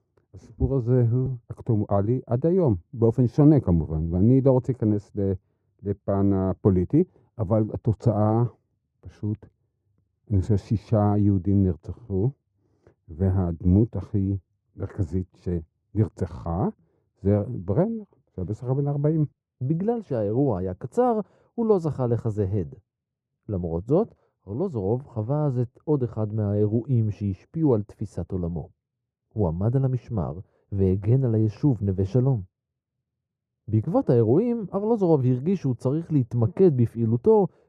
הסיפור הזה הוא אקטומואלי עד היום, באופן שונה כמובן, ואני לא רוצה להיכנס לפן הפוליטי, אבל התוצאה פשוט, אני חושב ששישה יהודים נרצחו, והדמות הכי מרכזית שנרצחה זה ברנר, שהיה בסך הכי בין 40. בגלל שהאירוע היה קצר, הוא לא זכה לחזה הד. למרות זאת, ארלוזורוב חווה אז את עוד אחד מהאירועים שהשפיעו על תפיסת עולמו. הוא עמד על המשמר והגן על הישוב נווה שלום. בעקבות האירועים, ארלוזורוב הרגיש שהוא צריך להתמקד בפעילותו